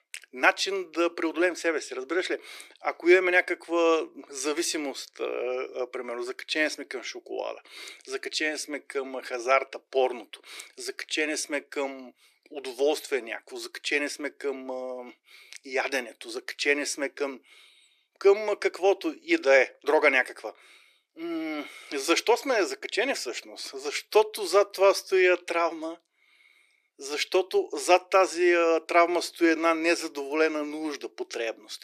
начин да преодолеем себе си. Разбираш ли, ако имаме някаква зависимост, примерно, закачени сме към шоколада, закачени сме към хазарта, порното, закачени сме към удоволствие, някакво, закачени сме към а, яденето, закачени сме към, към каквото и да е, друга някаква, м-м- защо сме закачени всъщност? Защото за това стоя травма. Защото зад тази а, травма стои една незадоволена нужда потребност.